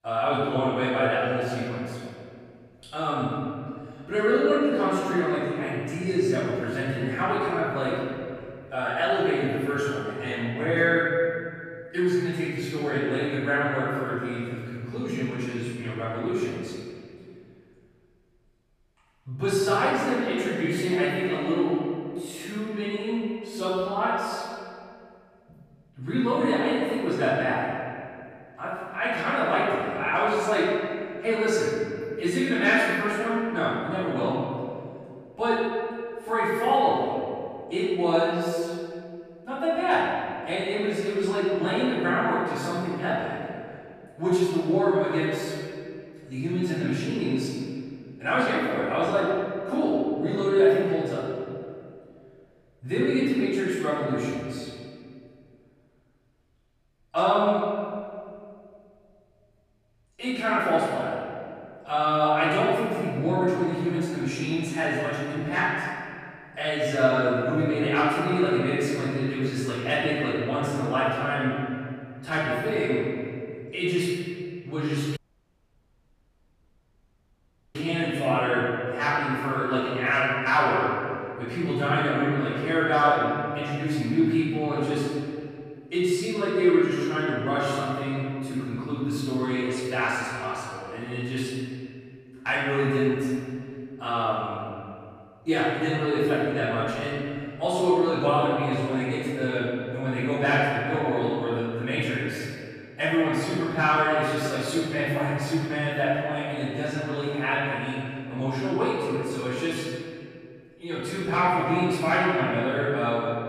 uh, i was blown away by that whole sequence um, but i really wanted to concentrate on like the ideas that were presented and how it kind of like uh, elevated the first one and where it was going to take the story and lay in the groundwork for the, the conclusion which is you know revolutions besides them introducing i think a little too many subplots reloaded i didn't think it was that bad i, I kind of liked it i was just like hey listen is it going to match the first one no it never will but for a follow-up it was not that bad and it was it was like laying the groundwork to something epic which is the war against the humans and the machines and I was here for it. I was like, "Cool, Reloaded." I think holds up. Then we get to Matrix Revolutions. Um, it kind of falls flat. Uh, I don't think the war between the humans and the machines had as much impact as uh, the movie made it out to be. Like, it made it seem like it was just like epic, like once in a lifetime type of thing. It just was just cannon fodder. Happening for like an hour with people dying that we didn't really care about and introducing new people, and it's just it seemed like they were just trying to rush something to conclude the story as fast as possible. And it just I really didn't, um, yeah, it didn't really affect me that much. And also, what really bothered me is when they get to the you know, when they go back to the real world or the the matrix, everyone's super powered, it's just like Superman fighting Superman at that point, and it doesn't really have any. Emotional weight to it, so it's just you know two powerful beings fighting one another